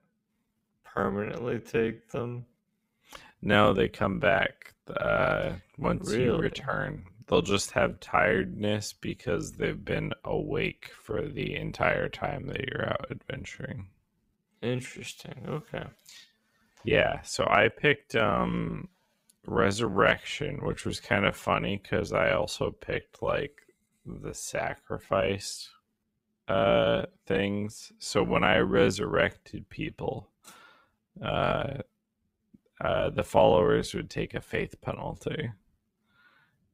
permanently take them? No, they come back uh, once really? you return. They'll just have tiredness because they've been awake for the entire time that you're out adventuring. Interesting. Okay. Yeah. So I picked um, resurrection, which was kind of funny because I also picked like the sacrifice uh, things. So when I resurrected people, uh, uh, the followers would take a faith penalty